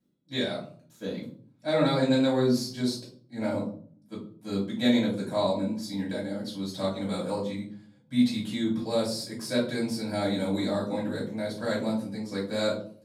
yeah thing i don't know and then there was just you know the the beginning of the column in senior dynamics was talking about lgbtq plus acceptance and how you know we are going to recognize pride month and things like that